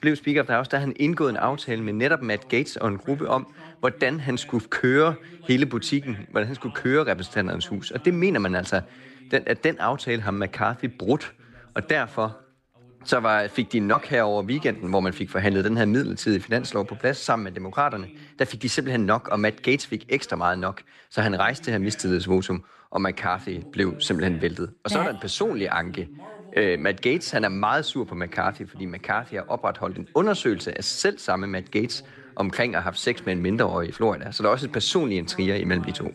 blev Speaker of the House, der han indgået en aftale med netop Matt Gates og en gruppe om, hvordan han skulle køre hele butikken, hvordan han skulle køre repræsentanternes hus. Og det mener man altså, at den aftale har McCarthy brudt, og derfor så var, fik de nok her over weekenden, hvor man fik forhandlet den her midlertidige finanslov på plads sammen med demokraterne. Der fik de simpelthen nok, og Matt Gates fik ekstra meget nok, så han rejste det her mistillidsvotum, og McCarthy blev simpelthen væltet. Og hvad? så er der en personlig anke. Uh, Matt Gates, han er meget sur på McCarthy, fordi McCarthy har opretholdt en undersøgelse af selv samme Matt Gates omkring at have haft sex med en mindreårig i Florida. Så der er også et personligt intriger imellem de to.